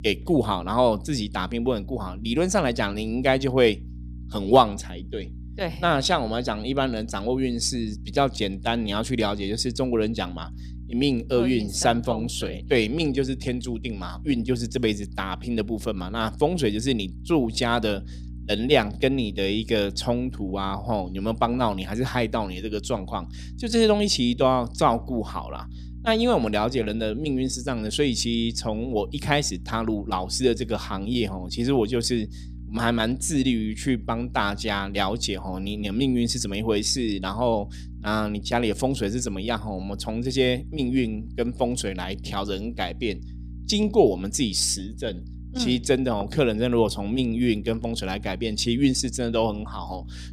给顾好，然后自己打拼部分顾好，理论上来讲，你应该就会很旺才对。对。那像我们来讲，一般人掌握运势比较简单，你要去了解，就是中国人讲嘛，一命、二运、三风水对。对，命就是天注定嘛，运就是这辈子打拼的部分嘛，那风水就是你住家的。能量跟你的一个冲突啊，吼、哦，你有没有帮到你，还是害到你？这个状况，就这些东西其实都要照顾好了。那因为我们了解人的命运是这样的，所以其实从我一开始踏入老师的这个行业，吼、哦，其实我就是我们还蛮致力于去帮大家了解，吼、哦，你你的命运是怎么一回事，然后啊，你家里的风水是怎么样？吼、哦，我们从这些命运跟风水来调整改变，经过我们自己实证。其实真的哦，客人真的如果从命运跟风水来改变，其实运势真的都很好哦